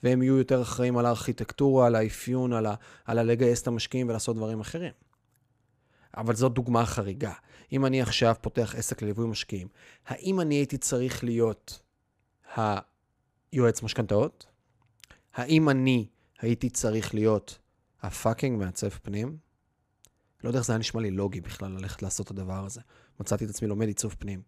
והם יהיו יותר אחראים על הארכיטקטורה, על האפיון, על הלגייס ה- את המשקיעים ולעשות דברים אחרים. אבל זאת דוגמה חריגה. אם אני עכשיו פותח עסק לליווי משקיעים, האם אני הייתי צריך להיות היועץ משכנתאות? האם אני הייתי צריך להיות הפאקינג מעצב פנים? לא יודע איך זה היה נשמע לי לוגי בכלל ללכת לעשות את הדבר הזה. מצאתי את עצמי לומד עיצוב פנים.